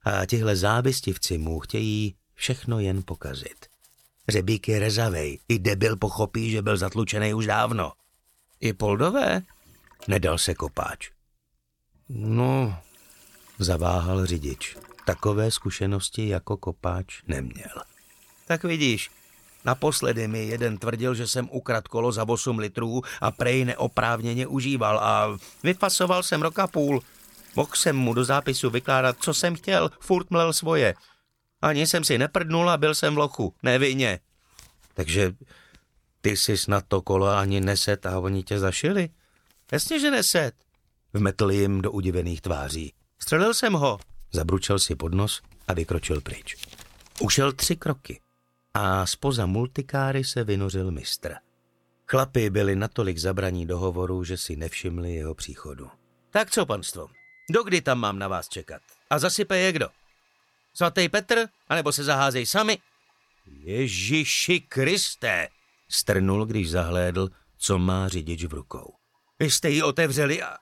a tihle závistivci mu chtějí všechno jen pokazit řebíky je rezavej, i debil pochopí, že byl zatlučený už dávno. I poldové? Nedal se kopáč. No, zaváhal řidič. Takové zkušenosti jako kopáč neměl. Tak vidíš, naposledy mi jeden tvrdil, že jsem ukrad kolo za 8 litrů a prej neoprávněně užíval a vyfasoval jsem roka půl. Mohl jsem mu do zápisu vykládat, co jsem chtěl, furt mlel svoje. Ani jsem si neprdnul a byl jsem v lochu, nevinně. Takže ty sis snad to kolo ani neset a oni tě zašili? Jasně, že neset. Vmetl jim do udivených tváří. Střelil jsem ho. Zabručel si pod nos a vykročil pryč. Ušel tři kroky a spoza multikáry se vynořil mistr. Chlapy byli natolik zabraní do hovoru, že si nevšimli jeho příchodu. Tak co, panstvo, dokdy tam mám na vás čekat? A zasype je kdo. Svatý Petr, anebo se zaházej sami. Ježíši Kriste, strnul, když zahlédl, co má řidič v rukou. Vy jste ji otevřeli a,